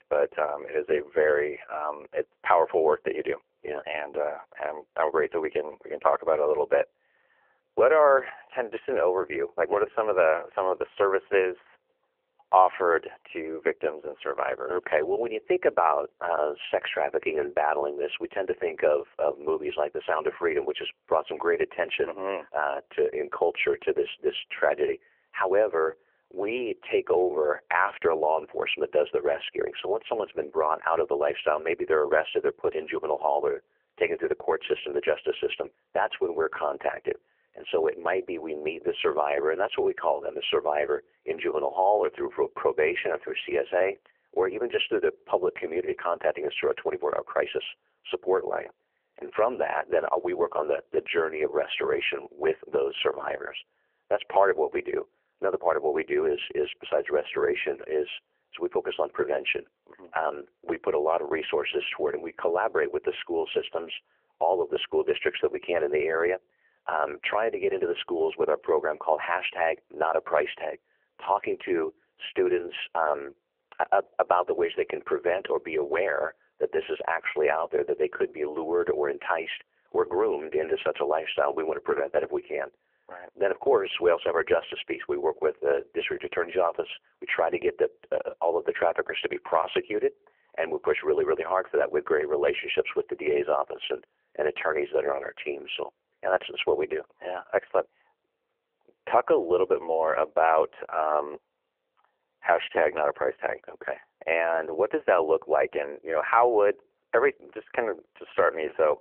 but um, it is a very um, it's powerful work that you do. Yeah. And, uh, and I'm I'm great that we can we can talk about it a little bit. What are kind of just an overview? Like, what are some of the some of the services? offered to victims and survivors okay well when you think about uh, sex trafficking and battling this we tend to think of, of movies like the sound of freedom which has brought some great attention mm-hmm. uh, to, in culture to this, this tragedy however we take over after law enforcement does the rescuing so once someone's been brought out of the lifestyle maybe they're arrested they're put in juvenile hall or taken through the court system the justice system that's when we're contacted and so it might be we meet the survivor and that's what we call them a survivor in juvenile hall or through probation or through csa or even just through the public community contacting us through our 24-hour crisis support line and from that then we work on the, the journey of restoration with those survivors that's part of what we do another part of what we do is, is besides restoration is, is we focus on prevention mm-hmm. um, we put a lot of resources toward and we collaborate with the school systems all of the school districts that we can in the area um, trying to get into the schools with our program called hashtag not a price tag talking to students um, a, a about the ways they can prevent or be aware that this is actually out there that they could be lured or enticed or groomed into such a lifestyle we want to prevent that if we can right. then of course we also have our justice piece we work with the district attorney's office we try to get the uh, all of the traffickers to be prosecuted and we push really really hard for that with great relationships with the da's office and, and attorneys that are on our team so and that's just what we do. Yeah, excellent. Talk a little bit more about um, hashtag not a price tag. Okay, and what does that look like? And you know, how would every just kind of to start me? Yeah. So